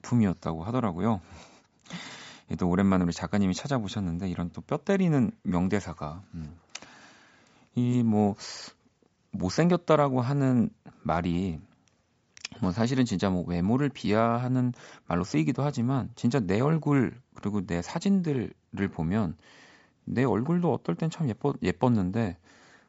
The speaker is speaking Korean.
하더라고요. 또오랜만에 작가님이 찾아보셨는데 이런 또 뼈때리는 명대사가 이뭐 못생겼다라고 하는 말이. 뭐, 사실은 진짜 뭐, 외모를 비하하는 말로 쓰이기도 하지만, 진짜 내 얼굴, 그리고 내 사진들을 보면, 내 얼굴도 어떨 땐참 예뻤는데,